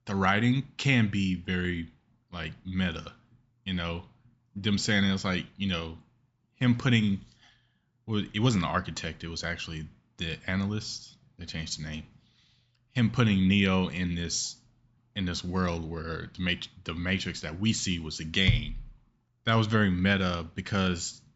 The writing can be very like meta. You know, them saying it was like you know, him putting, well, it wasn't the architect. It was actually the analyst. They changed the name. Him putting Neo in this, in this world where the Matrix that we see was a game. That was very meta because